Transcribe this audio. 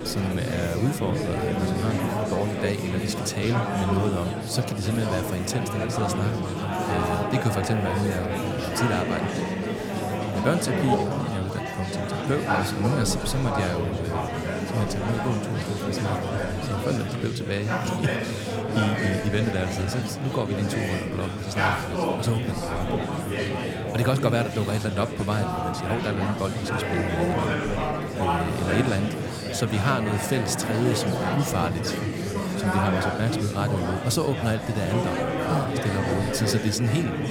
som er udfordrede, eller som har en dårlig dag, eller vi skal tale med noget om, så kan det simpelthen være for intens, at man sidder og snakker med dem. Øh, det kan for eksempel være, nu jeg jo øh, har tidligere arbejdet med, med børneterapi, og jeg er uddannet kognitivt terapeut også, og nogle gange så, så måtte jeg jo øh, simpelthen tage dem med og gå en tur i stedet for at sidde hernede. Så forældrene, de blev tilbage i, i, i, i venteværelset, og så nu går vi lige en tur rundt om bloggen, og så snakker vi lidt, og så åbner de jo op. Og det kan også godt være, at der dukker et eller andet op på vejen, hvor man siger, hov, der er lige en bold, vi skal spille med, eller, øh, eller et eller andet. Så vi har noget fælles tredje, som er ufarligt, som vi har vores opmærksomhed rettet mod. Og så åbner alt det der andet op. Ja. stille og roligt. Så, så det er sådan helt.